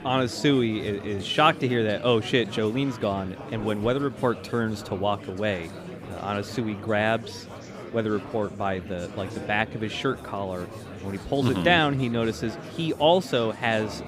huh. Anasui is shocked to hear that, oh shit, Jolene's gone. And when Weather Report turns to walk away, uh, Anasui grabs weather report by the like the back of his shirt collar and when he pulls mm-hmm. it down he notices he also has